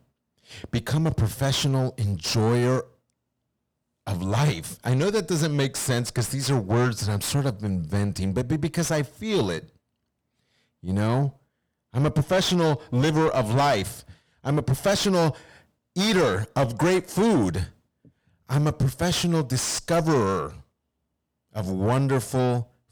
Become a professional enjoyer of life. I know that doesn't make sense because these are words that I'm sort of inventing, but because I feel it, you know, I'm a professional liver of life. I'm a professional eater of great food. I'm a professional discoverer of wonderful